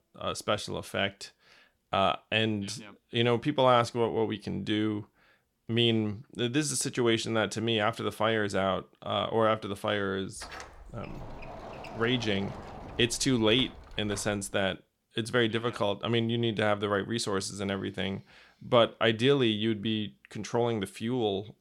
a special effect. Uh, and yeah. Yeah. you know, people ask what what we can do. I mean, this is a situation that, to me, after the fire is out uh, or after the fire is um, raging, it's too late in the sense that. It's very difficult. I mean, you need to have the right resources and everything, but ideally, you'd be controlling the fuel